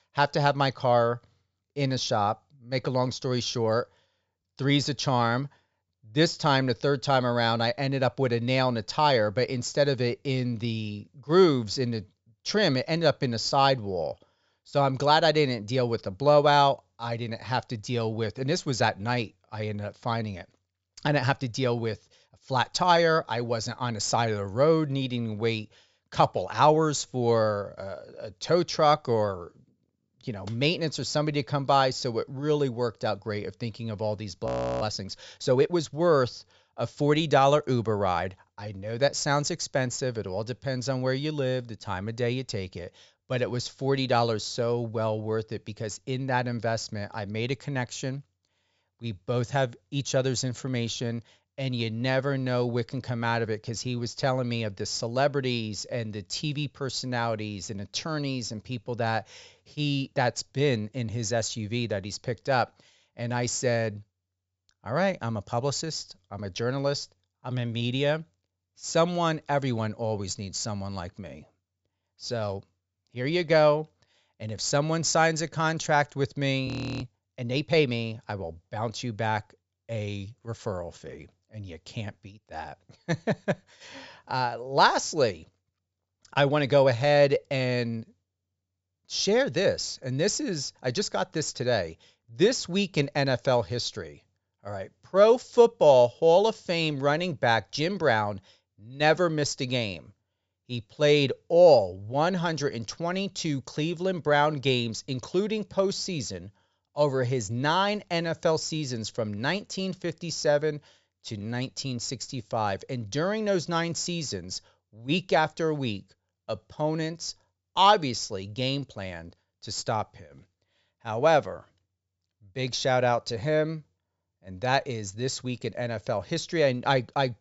have to have my car in a shop. Make a long story short, three's a charm. This time, the third time around, I ended up with a nail in the tire, but instead of it in the grooves, in the trim, it ended up in the sidewall. So I'm glad I didn't deal with the blowout. I didn't have to deal with, and this was at night, I ended up finding it. I didn't have to deal with a flat tire. I wasn't on the side of the road needing to wait a couple hours for a tow truck or you know, maintenance or somebody to come by. So it really worked out great of thinking of all these blessings. So it was worth a $40 Uber ride. I know that sounds expensive. It all depends on where you live, the time of day you take it, but it was $40 so well worth it because in that investment, I made a connection. We both have each other's information and you never know what can come out of it because he was telling me of the celebrities and the tv personalities and attorneys and people that he that's been in his suv that he's picked up and i said all right i'm a publicist i'm a journalist i'm in media someone everyone always needs someone like me so here you go and if someone signs a contract with me and they pay me i will bounce you back a referral fee and you can't beat that. uh, lastly, I want to go ahead and share this. And this is, I just got this today. This week in NFL history, all right, Pro Football Hall of Fame running back Jim Brown never missed a game. He played all 122 Cleveland Brown games, including postseason, over his nine NFL seasons from 1957. To 1965. And during those nine seasons, week after week, opponents obviously game planned to stop him. However, big shout out to him. And that is this week in NFL history. And I, I, I